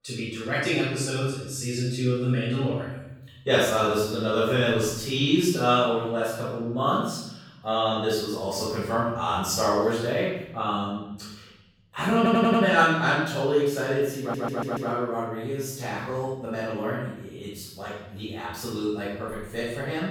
to be directing episodes in season two of The Mandalorian. Yes, uh, this is another thing that was teased uh, over the last couple months. Uh, this was also confirmed on Star Wars Day. Um, I don't know, man. I'm, I'm totally excited to see Robert Rodriguez tackle the Mandalorian. It's like the absolute, like perfect fit for him.